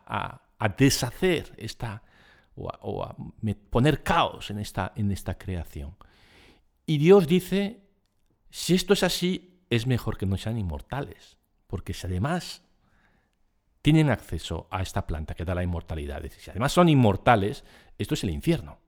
a, a, a deshacer esta o a, o a poner caos en esta, en esta creación. Y Dios dice, si esto es así, es mejor que no sean inmortales, porque si además tienen acceso a esta planta que da la inmortalidad, si además son inmortales, esto es el infierno.